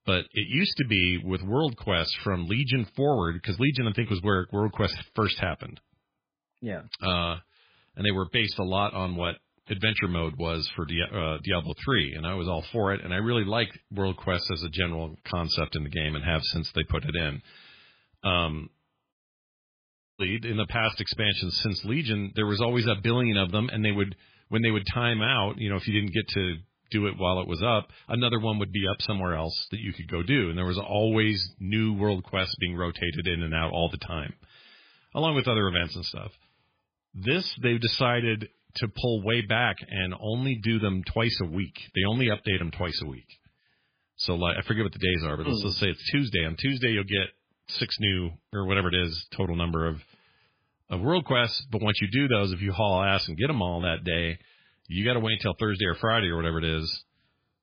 but it used to be with world quest from legion forward because legion i think was where world quest first happened yeah uh, and they were based a lot on what Adventure mode was for Di- uh, Diablo three, and I was all for it, and I really liked world quests as a general concept in the game. And have since they put it in. Um, usually in the past expansions since Legion, there was always a billion of them, and they would when they would time out. You know, if you didn't get to do it while it was up, another one would be up somewhere else that you could go do. And there was always new world quests being rotated in and out all the time, along with other events and stuff. This they've decided. To pull way back and only do them twice a week. They only update them twice a week. So, like, I forget what the days are, but Mm. let's just say it's Tuesday. On Tuesday, you'll get six new or whatever it is, total number of of world quests. But once you do those, if you haul ass and get them all that day, you got to wait until Thursday or Friday or whatever it is